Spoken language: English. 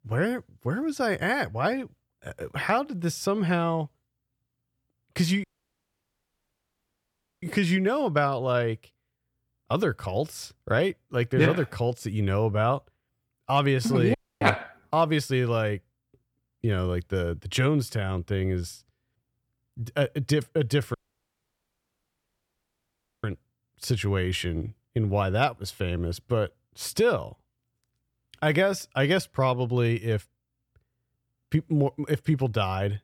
where where was I at why how did this somehow? Cause you, cause you know about like other cults, right? Like there's yeah. other cults that you know about. Obviously, oh, yeah. obviously, like you know, like the the Jonestown thing is a, a, dif- a different situation in why that was famous. But still, I guess, I guess probably if people if people died,